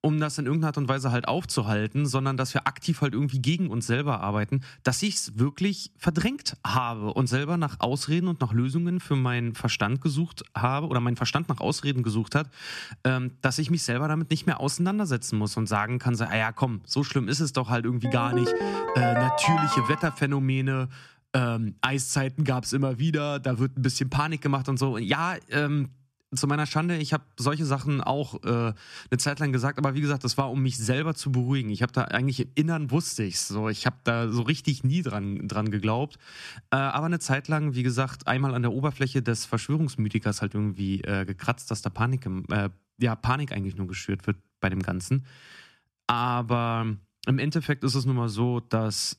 um das in irgendeiner Art und Weise halt aufzuhalten, sondern dass wir aktiv halt irgendwie gegen uns selber arbeiten, dass ich es wirklich verdrängt habe und selber nach Ausreden und nach Lösungen für meinen Verstand gesucht habe oder mein Verstand nach Ausreden gesucht hat, äh, dass ich mich selber damit nicht mehr auseinandersetzen muss und sagen kann, naja so, komm, so schlimm ist es doch halt irgendwie gar nicht. Äh, natürliche Wetterphänomene. Ähm, Eiszeiten gab es immer wieder, da wird ein bisschen Panik gemacht und so. Ja, ähm, zu meiner Schande, ich habe solche Sachen auch äh, eine Zeit lang gesagt, aber wie gesagt, das war, um mich selber zu beruhigen. Ich habe da eigentlich innern wusste ich so Ich habe da so richtig nie dran, dran geglaubt. Äh, aber eine Zeit lang, wie gesagt, einmal an der Oberfläche des Verschwörungsmythikers halt irgendwie äh, gekratzt, dass da Panik, im, äh, ja, Panik eigentlich nur geschürt wird bei dem Ganzen. Aber... Im Endeffekt ist es nun mal so, dass